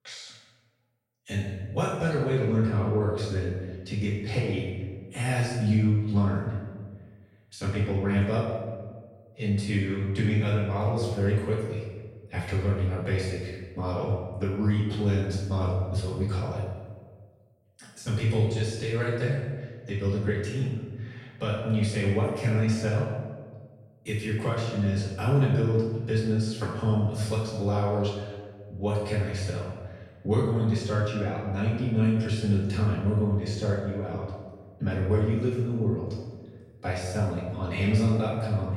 And what better way to learn how it works than to get paid as you learn? Some people ramp up into doing other models very quickly after learning our basic model, the replen's model is what we call it. Some people just stay right there, they build a great team. But when you say, What can I sell? If your question is, I want to build a business from home with flexible hours, what can I sell? We're going to start you out 99% of the time. We're going to start you out no matter where you live in the world by selling on amazon.com